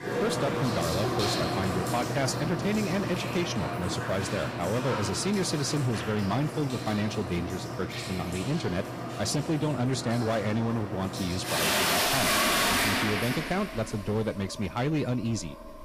First up from Darla First, I find your podcast entertaining and educational. No surprise there. However, as a senior citizen who is very mindful of the financial dangers of purchasing on the internet, I simply don't understand why anyone would want to use privacy.com. Linking to your bank account, that's a door that makes me highly uneasy.